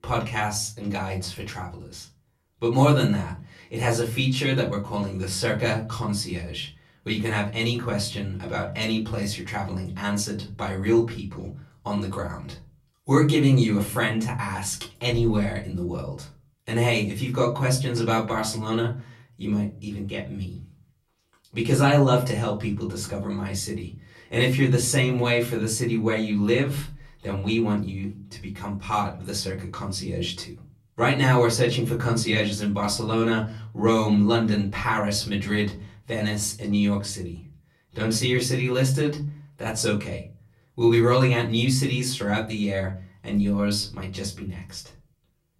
podcasts and guides for travelers. But more than that, it has a feature that we're calling the Circa Concierge, where you can have any question about any place you're traveling answered by real people on the ground. We're giving you a friend to ask anywhere in the world. And hey, if you've got questions about Barcelona, you might even get me. Because I love to help people discover my city. And if you're the same way for the city where you live, then we want you to become part of the Circuit Concierge too. Right now, we're searching for concierges in Barcelona, Rome, London, Paris, Madrid, Venice, and New York City. Don't see your city listed? That's okay. We'll be rolling out new cities throughout the year, and yours might just be next.